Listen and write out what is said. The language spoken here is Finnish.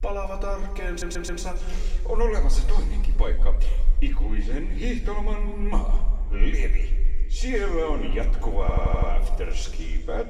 palaavat arkeensa. On olemassa toinenkin paikka. Ikuisen hiihtoloman maa. Levi. Siellä on jatkuva afterski,